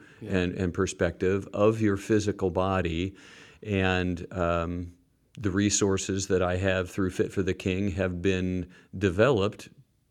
and, and perspective of your physical body. And um, the resources that I have through Fit for the King have been developed